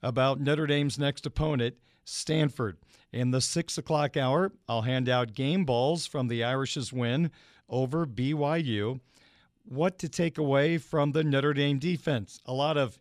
about notre dame's next opponent Stanford. In the six o'clock hour, I'll hand out game balls from the Irish's win over BYU. What to take away from the Notre Dame defense? A lot of